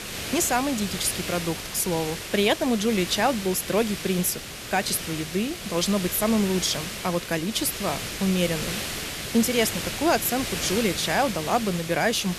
Не самый диетический продукт, к слову. При этом у Джулии Чайлд был строгий принцип – качество еды должно быть самым лучшим, а вот количество – умеренным. Интересно, какую оценку Джулия Чайл дала бы набирающему